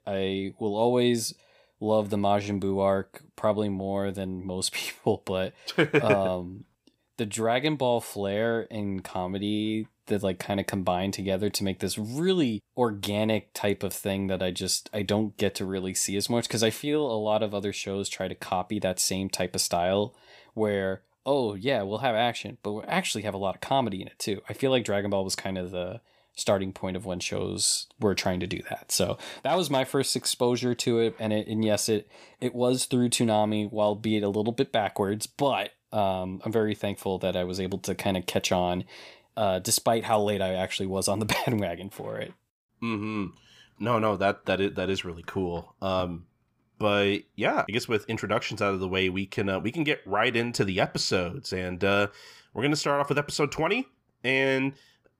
i will always love the Majin Buu arc probably more than most people but um the Dragon Ball flair and comedy that like kind of combine together to make this really organic type of thing that I just I don't get to really see as much cuz I feel a lot of other shows try to copy that same type of style where oh yeah we'll have action but we actually have a lot of comedy in it too I feel like Dragon Ball was kind of the starting point of when shows were trying to do that. So that was my first exposure to it. And it, and yes, it it was through Toonami, while be a little bit backwards. But um, I'm very thankful that I was able to kind of catch on uh, despite how late I actually was on the bandwagon for it. Mm-hmm. No, no, that that is, that is really cool. Um, but yeah, I guess with introductions out of the way, we can uh, we can get right into the episodes. And uh, we're gonna start off with episode twenty and